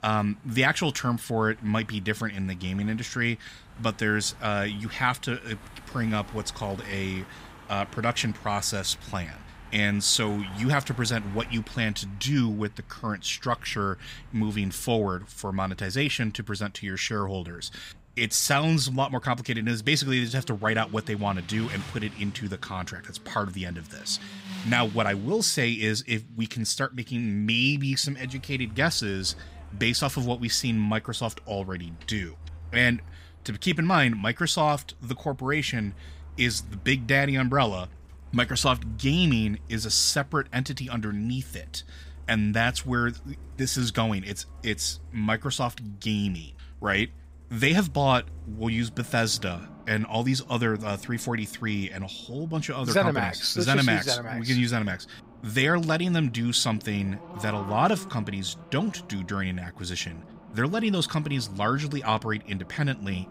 the actual term for it might be different in the gaming industry, but there's uh, you have to bring up what's called a uh, production process plan. And so you have to present what you plan to do with the current structure moving forward for monetization to present to your shareholders. It sounds a lot more complicated it is basically they just have to write out what they want to do and put it into the contract. That's part of the end of this. Now what I will say is if we can start making maybe some educated guesses, based off of what we've seen Microsoft already do and to keep in mind Microsoft the corporation is the big daddy umbrella Microsoft gaming is a separate entity underneath it and that's where this is going it's it's Microsoft gaming right they have bought we'll use Bethesda and all these other uh, 343 and a whole bunch of other Zenimax. companies use we can use NMX. They're letting them do something that a lot of companies don't do during an acquisition. They're letting those companies largely operate independently